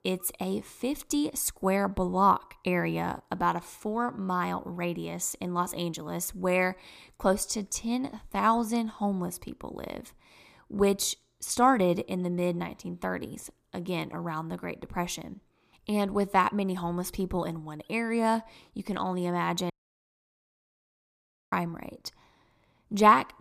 it's a 50 square block area, about a four mile radius in Los Angeles, where close to 10,000 homeless people live, which started in the mid 1930s, again around the Great Depression. And with that many homeless people in one area, you can only imagine crime rate. Jack